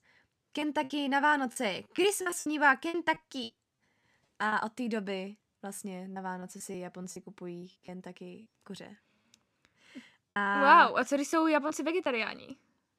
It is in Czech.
Kentucky na Vánoce, Christmas unívá Kentucky. A od té doby vlastně na Vánoce si Japonci kupují Kentucky kuře. A... Wow, a co když jsou Japonci vegetariáni?